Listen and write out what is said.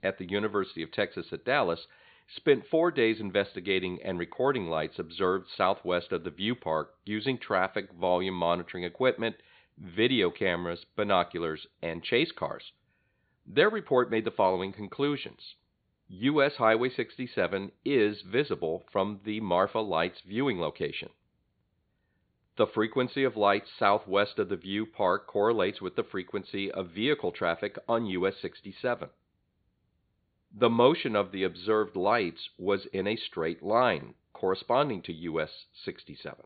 at the University of Texas at Dallas spent four days investigating and recording lights observed southwest of the view park using traffic volume monitoring equipment, video cameras, binoculars, and chase cars. Their report made the following conclusions US Highway 67 is visible from the Marfa Lights viewing location. The frequency of lights southwest of the view park correlates with the frequency of vehicle traffic on US 67. The motion of the observed lights was in a straight line, corresponding to US